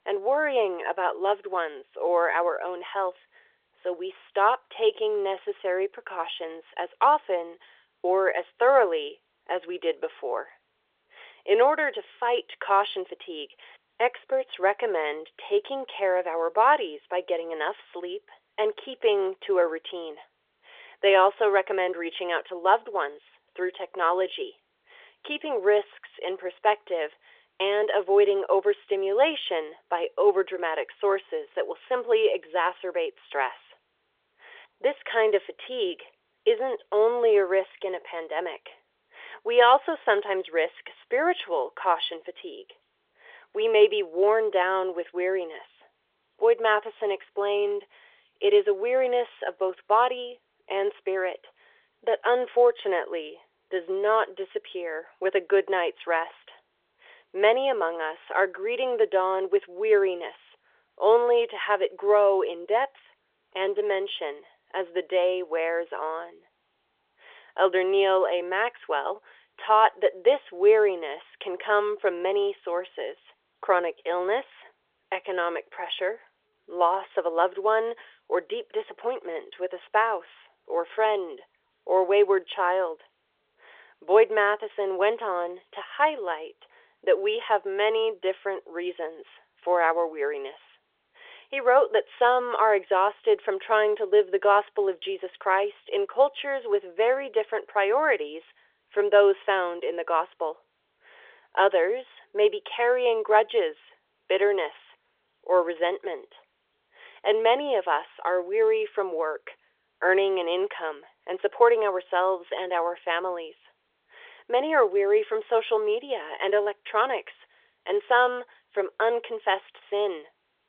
and worrying about loved ones or our own health. So, we stop taking necessary precautions as often or as thoroughly as we did before. In order to fight caution fatigue, experts recommend taking care of our bodies by getting enough sleep and keeping to a routine. They also recommend reaching out to loved ones through technology, keeping risks in perspective. And avoiding overstimulation by overdramatic sources that will simply exacerbate stress. This kind of fatigue isn't only a risk in a pandemic, we also sometimes risk spiritual caution fatigue. We may be worn down with weariness. Boyd Matheson explained it is a weariness of both body and spirit that unfortunately does not disappear with a good night's rest. Many among us are greeting the dawn with weariness, only to have it grow in depth and dimension as the day wears on. Elder Neil A. Maxwell taught that this weariness can come from many sources chronic illness, economic pressure, loss of a loved one, or deep disappointment with a spouse or friend or wayward child. Boyd Matheson went on to highlight that we have many different reasons for our weariness. He wrote that some are exhausted from trying to live the gospel of Jesus Christ in cultures with very different priorities from those found in the gospel. Others may be carrying grudges, bitterness, or resentment. And many of us are weary from work, earning an income, and supporting ourselves and our families. Many are weary from social media and electronics, and some from unconfessed sin